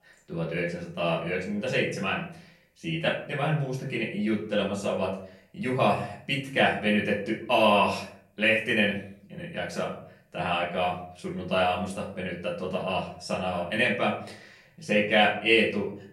Siitä ja vähän muustakin juttelemassa ovat Juha Pitkä, venytetty A, ah, Lehtinen. En jaksa tähän aikaa sunnuntai-aamusta venyttää tuota A-sanaa enempää. Sekä Eetu,